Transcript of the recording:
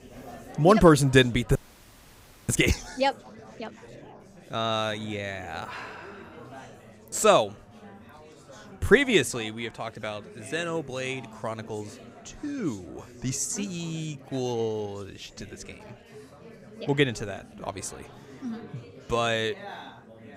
One yep. person didn't beat this game. yep. Yep. Uh. Yeah. So, previously we have talked about Xenoblade Chronicles Two, the sequel to this game. Yeah. We'll get into that, obviously, mm-hmm. but